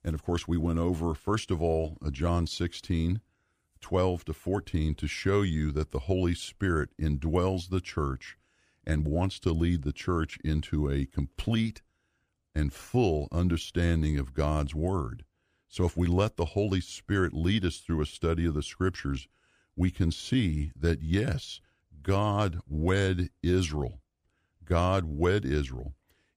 And of course, we went over, first of all, John 16, 12 to 14 to show you that the Holy Spirit indwells the church and wants to lead the church into a complete and full understanding of God's Word. So if we let the Holy Spirit lead us through a study of the Scriptures, we can see that yes, God wed Israel. God wed Israel.